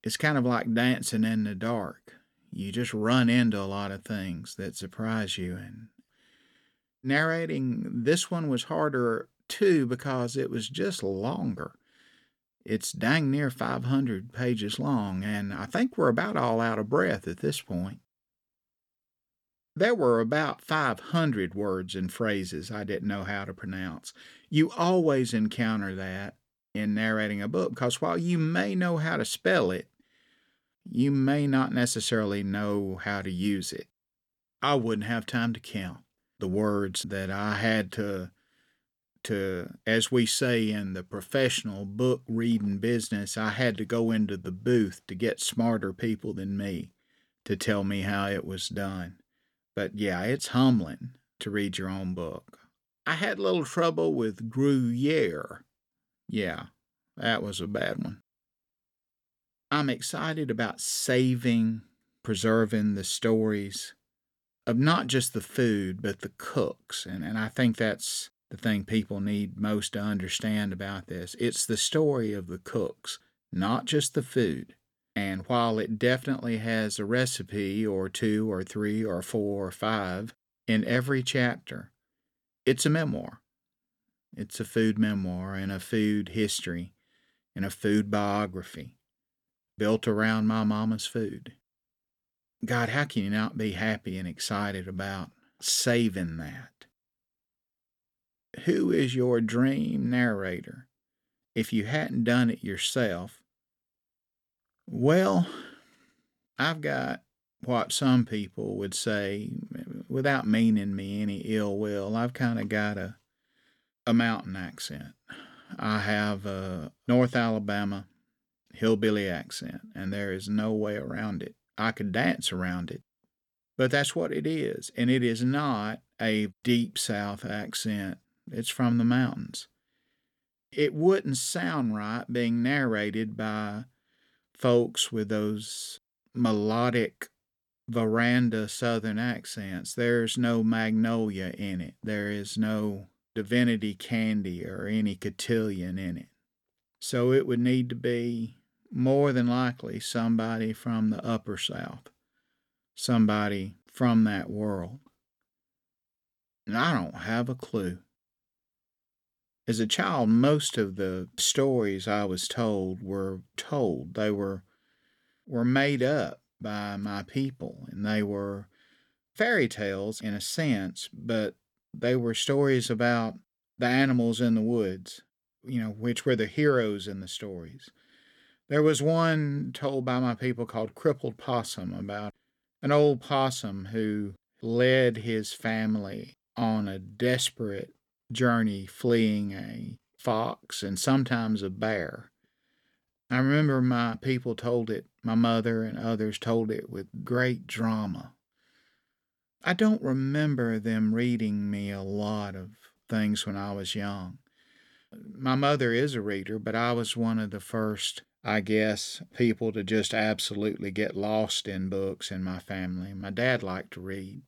It's kind of like dancing in the dark. You just run into a lot of things that surprise you. And narrating this one was harder too because it was just longer. It's dang near 500 pages long, and I think we're about all out of breath at this point. There were about 500 words and phrases I didn't know how to pronounce. You always encounter that in narrating a book, because while you may know how to spell it, you may not necessarily know how to use it. I wouldn't have time to count the words that I had to to as we say in the professional book reading business, I had to go into the booth to get smarter people than me to tell me how it was done. But yeah, it's humbling to read your own book. I had a little trouble with Gruyere. Yeah. That was a bad one. I'm excited about saving, preserving the stories of not just the food, but the cooks. And and I think that's the thing people need most to understand about this, it's the story of the cooks, not just the food. and while it definitely has a recipe or two or three or four or five in every chapter, it's a memoir. it's a food memoir and a food history and a food biography built around my mama's food. god, how can you not be happy and excited about saving that? Who is your dream narrator if you hadn't done it yourself? Well, I've got what some people would say, without meaning me any ill will, I've kind of got a, a mountain accent. I have a North Alabama hillbilly accent, and there is no way around it. I could dance around it, but that's what it is. And it is not a deep south accent. It's from the mountains. It wouldn't sound right being narrated by folks with those melodic veranda southern accents. There's no magnolia in it, there is no divinity candy or any cotillion in it. So it would need to be more than likely somebody from the upper south, somebody from that world. And I don't have a clue. As a child most of the stories I was told were told they were were made up by my people and they were fairy tales in a sense but they were stories about the animals in the woods you know which were the heroes in the stories there was one told by my people called Crippled Possum about an old possum who led his family on a desperate Journey fleeing a fox and sometimes a bear. I remember my people told it, my mother and others told it with great drama. I don't remember them reading me a lot of things when I was young. My mother is a reader, but I was one of the first, I guess, people to just absolutely get lost in books in my family. My dad liked to read.